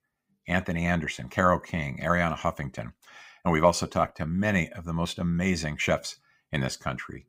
Anthony Anderson, Carol King, Ariana Huffington. And we've also talked to many of the most amazing chefs in this country.